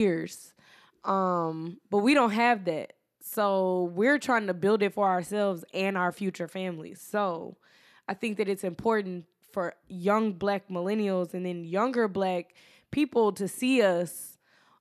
Um, but we don't have that, so we're trying to build it for ourselves and our future families. So I think that it's important for young black millennials and then younger black people to see us